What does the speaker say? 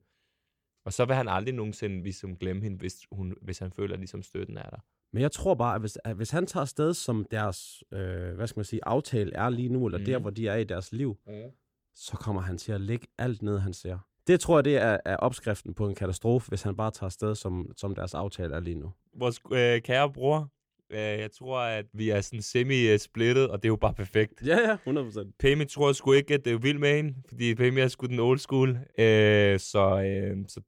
Og så vil han aldrig nogensinde glemme hende, hvis, hun, hvis han føler, at ligesom støtten er der. Men jeg tror bare, at hvis, at hvis han tager sted som deres øh, hvad skal man sige, aftale er lige nu, eller mm. der, hvor de er i deres liv, mm. så kommer han til at lægge alt ned, han ser. Det tror jeg, det er, er opskriften på en katastrofe, hvis han bare tager afsted, som, som deres aftale er lige nu. Vores øh, kære bror... Jeg tror, at vi er sådan semi-splittet, og det er jo bare perfekt. Ja, yeah, ja, yeah, 100%. Pemi tror sgu ikke, at det er vildt med hende, fordi Pemi har skudt en old school. Øh, så øh, så